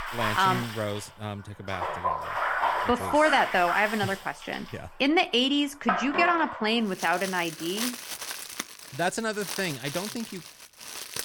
Blanche um, and Rose um, take a bath together. Which before is, that though i have another question yeah in the 80s could you get on a plane without an id that's another thing i don't think you